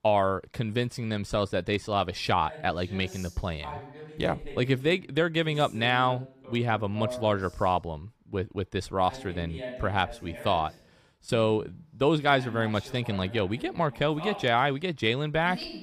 are convincing themselves that they still have a shot at like making the play in. Yeah, like if they they're giving up now we have a much larger problem with, with this roster than perhaps we thought. So those guys are very much thinking, like, yo, we get Markel, we get J.I., we get Jalen back,